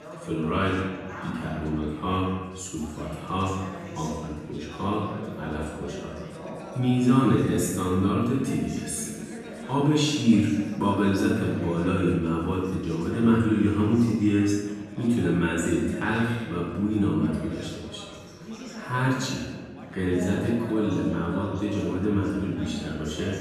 فلوراید، بیکربونات ها، سولفات ها، آفتکش ها، علفکش ها. میزان استاندارد TDS اس. آب شیر با غلظت بالای مواد جامد محلول یا همون TDS میتونه مزه تلخ و بوی نامطبوع داشته باشه. هرچی قلزت کل مواد جامد محلول بیشتر باشه